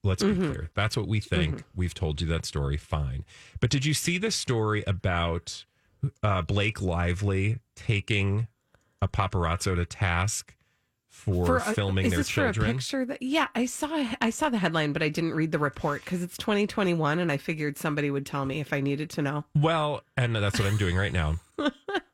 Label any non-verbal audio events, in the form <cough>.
Let's mm-hmm. be clear. That's what we think mm-hmm. we've told you that story fine. But did you see the story about uh Blake Lively taking a paparazzo to task for, for a, filming is their this children? sure. Yeah, I saw I saw the headline, but I didn't read the report cuz it's 2021 and I figured somebody would tell me if I needed to know. Well, and that's what I'm doing right now. <laughs>